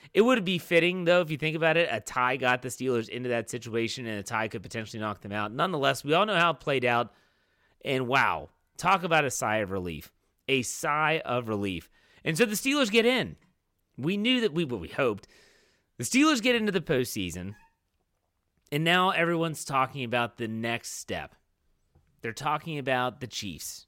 It would be fitting, though, if you think about it. A tie got the Steelers into that situation and a tie could potentially knock them out. Nonetheless, we all know how it played out. And wow, talk about a sigh of relief. A sigh of relief. And so the Steelers get in. We knew that we, what well, we hoped the steelers get into the postseason and now everyone's talking about the next step they're talking about the chiefs